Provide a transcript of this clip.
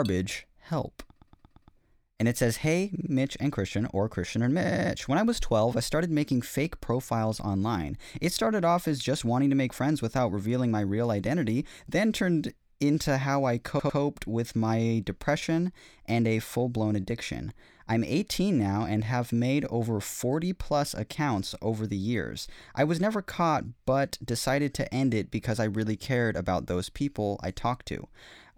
Help. And it says, Hey, Mitch and Christian, or Christian and Mitch. When I was 12, I started making fake profiles online. It started off as just wanting to make friends without revealing my real identity, then turned. Into how I coped with my depression and a full blown addiction. I'm 18 now and have made over 40 plus accounts over the years. I was never caught, but decided to end it because I really cared about those people I talked to.